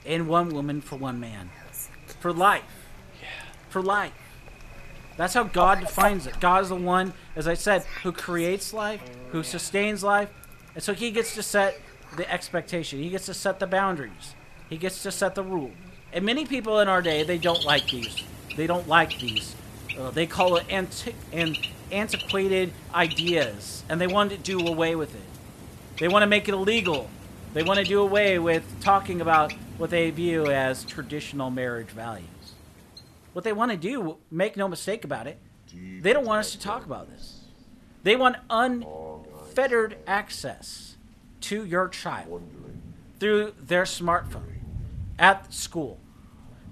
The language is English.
and one woman for one man, for life, for life. That's how God defines it. God is the one, as I said, who creates life, who sustains life. And so he gets to set the expectation. He gets to set the boundaries. He gets to set the rules. And many people in our day, they don't like these. They don't like these. Uh, they call it antiqu- an- antiquated ideas, and they want to do away with it. They want to make it illegal. They want to do away with talking about what they view as traditional marriage values. What they want to do, make no mistake about it, they don't want us to talk about this. They want unfettered access to your child through their smartphone at school.